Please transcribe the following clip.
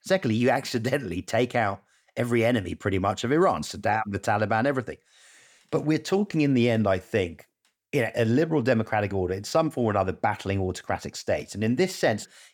secondly, you accidentally take out every enemy, pretty much, of iran, saddam, the taliban, everything. but we're talking, in the end, i think, you know, a liberal democratic order in some form or another battling autocratic states. and in this sense,